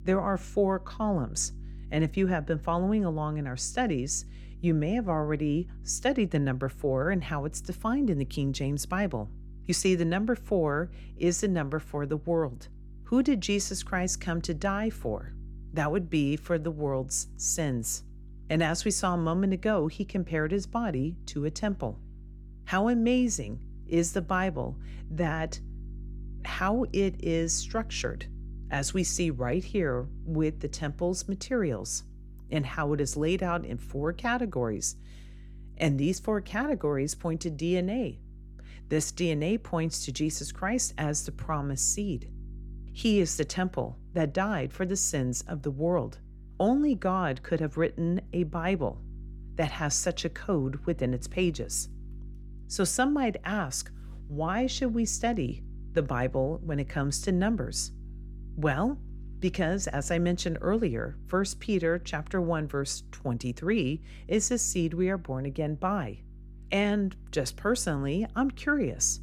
there are four columns, and if you have been following along in our studies, you may have already studied the number 4 and how it's defined in the King James Bible. You see, the number four is the number for the world. Who did Jesus Christ come to die for? That would be for the world's sins. And as we saw a moment ago, he compared his body to a temple. How amazing is the Bible that how it is structured, as we see right here with the temple's materials, and how it is laid out in four categories. And these four categories point to DNA. This DNA points to Jesus Christ as the promised seed. He is the temple that died for the sins of the world. Only God could have written a Bible that has such a code within its pages. So some might ask, why should we study the Bible when it comes to numbers? Well, because as I mentioned earlier, 1 Peter chapter 1 verse 23 is the seed we are born again by. And just personally, I'm curious.